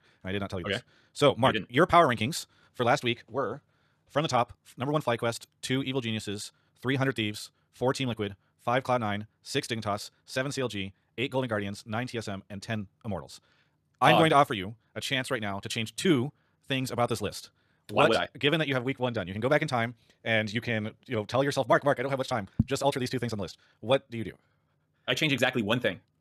And I did not tell you this. Okay. So Mark, you your power rankings for last week were from the top, number one fly quest, two evil geniuses, three hundred thieves, four team liquid, five cloud nine, six dignitas, seven CLG, eight golden guardians, nine TSM, and ten immortals i'm um, going to offer you a chance right now to change two things about this list why what, would i given that you have week one done you can go back in time and you can you know tell yourself mark mark i don't have much time just alter these two things on the list what do you do i change exactly one thing